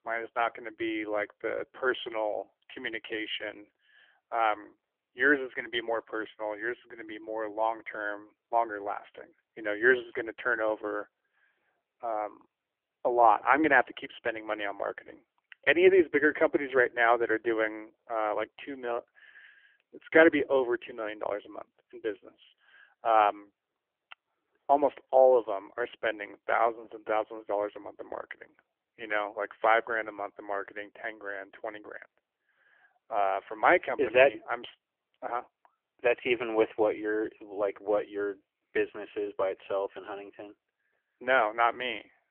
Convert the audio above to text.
mine is not going to be like the personal communication um, yours is going to be more personal yours is going to be more long term longer lasting you know yours is going to turn over um, a lot. I'm gonna to have to keep spending money on marketing. Any of these bigger companies right now that are doing uh, like two mil, it's got to be over two million dollars a month in business. Um, almost all of them are spending thousands and thousands of dollars a month in marketing. You know, like five grand a month in marketing, ten grand, twenty grand. Uh, for my company, is that, I'm? Uh huh. That's even with what your like, what your business is by itself in Huntington. No, not me.